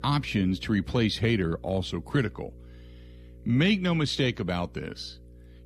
options to replace hater also critical. Make no mistake about this.